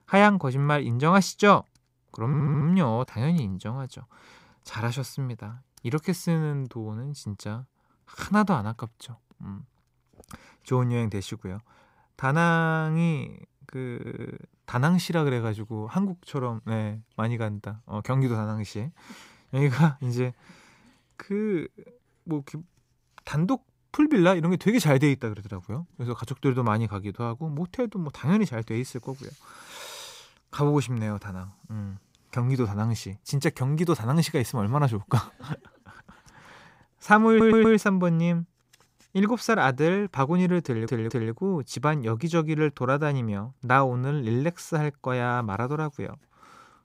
하얀 거짓말 인정하시죠? 그럼요. 당연히 인정하죠. 잘하셨습니다. 이렇게 쓰는 돈은 진짜 하나도 안 아깝죠. 음. 좋은 여행 되시고요. 단낭이 그 다낭시라 그래가지고 한국처럼 네, 많이 간다 어, 경기도 다낭시 여기가 이제 그뭐 그 단독풀빌라 이런 게 되게 잘돼 있다 그러더라고요 그래서 가족들도 많이 가기도 하고 모텔도 뭐 당연히 잘돼 있을 거고요 가보고 싶네요 다낭 음, 경기도 다낭시 진짜 경기도 다낭시가 있으면 얼마나 좋을까 3 5 1 3번님 일곱 살 아들 바구니를 들고 집안 여기저기를 돌아다니며 나 오늘 릴렉스 할 거야 말하더라고요.